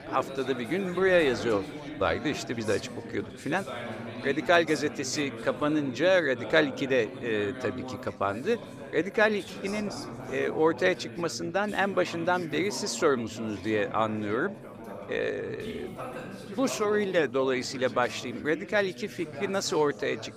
haftada bir gün buraya yazıyorlardı. İşte biz de açıp okuyorduk filan. Radikal Gazetesi kapanınca Radikal 2 de e, tabii ki kapandı. Radikal 2'nin e, ortaya çıkmasından en başından beri siz sorumlusunuz diye anlıyorum. E, bu soruyla dolayısıyla başlayayım. Radikal 2 fikri nasıl ortaya